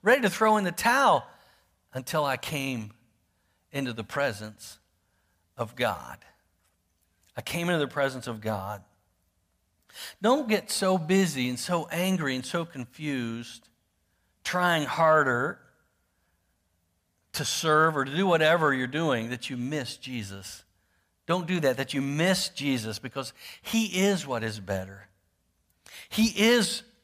ready to throw in the towel until I came into the presence of God. I came into the presence of God. Don't get so busy and so angry and so confused trying harder to serve or to do whatever you're doing that you miss Jesus. Don't do that, that you miss Jesus because He is what is better. He is.